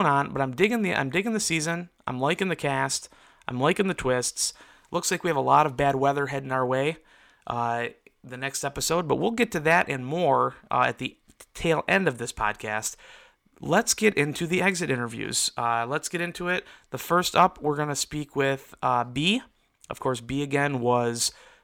on, but I'm digging the I'm digging the season. I'm liking the cast. I'm liking the twists. Looks like we have a lot of bad weather heading our way, uh, the next episode. But we'll get to that and more uh, at the tail end of this podcast. Let's get into the exit interviews. Uh, let's get into it. The first up, we're gonna speak with uh, B. Of course, B again was